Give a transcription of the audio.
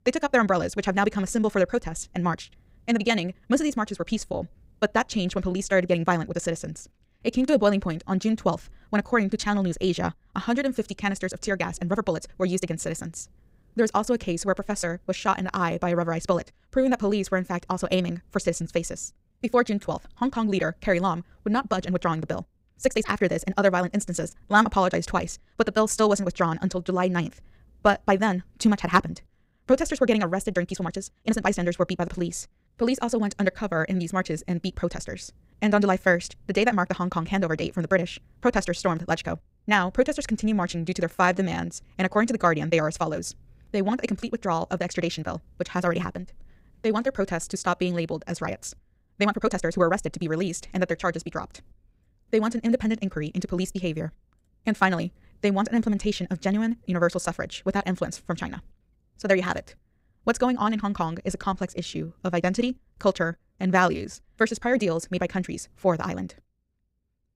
they took up their umbrellas, which have now become a symbol for their protests, and marched. In the beginning, most of these marches were peaceful. But that changed when police started getting violent with the citizens. It came to a boiling point on June 12th, when, according to Channel News Asia, 150 canisters of tear gas and rubber bullets were used against citizens. There is also a case where a professor was shot in the eye by a rubber ice bullet, proving that police were in fact also aiming for citizens' faces. Before June 12th, Hong Kong leader Carrie Lam. Would not budge in withdrawing the bill. Six days after this and other violent instances, Lam apologized twice, but the bill still wasn't withdrawn until July 9th. But by then, too much had happened. Protesters were getting arrested during peaceful marches. Innocent bystanders were beat by the police. Police also went undercover in these marches and beat protesters. And on July 1st, the day that marked the Hong Kong handover date from the British, protesters stormed Legco. Now, protesters continue marching due to their 5 demands, and according to the Guardian, they are as follows. They want a complete withdrawal of the extradition bill, which has already happened. They want their protests to stop being labeled as riots. They want for protesters who were arrested to be released and that their charges be dropped. They want an independent inquiry into police behaviour. And finally, they want an implementation of genuine universal suffrage without influence from China. So there you have it. What's going on in Hong Kong is a complex issue of identity, culture, and values versus prior deals made by countries for the island.